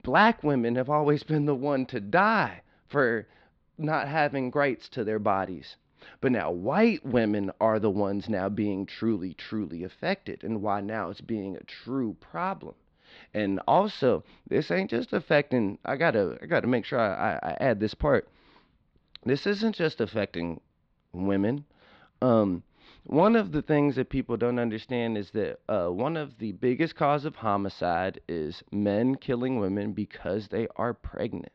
black women have always been the one to die for not having rights to their bodies but now white women are the ones now being truly, truly affected and why now it's being a true problem. And also, this ain't just affecting I gotta I gotta make sure I, I, I add this part. This isn't just affecting women. Um one of the things that people don't understand is that uh, one of the biggest cause of homicide is men killing women because they are